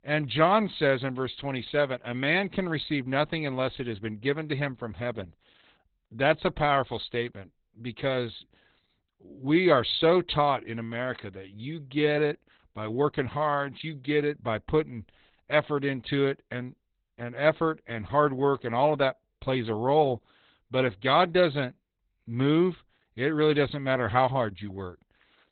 And John says in verse 27, A man can receive nothing unless it has been given to him from heaven. That's a powerful statement because we are so taught in America that you get it by working hard, you get it by putting effort into it and and effort and hard work and all of that plays a role. But if God doesn't move, it really doesn't matter how hard you work.